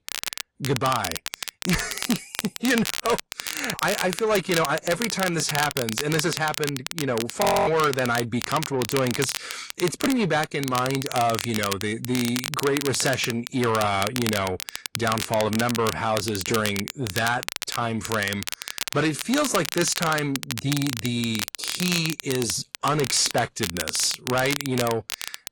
Goodbye. you know, I, I feel like you know, I, every time this happens and this has happened, you know far more than I'd be comfortable doing because it's putting me back in mind of you know the the great Recession era, you know, downfall of a number of houses during that time frame. But it feels like this time the the key is unexpectedness, right? You know uh,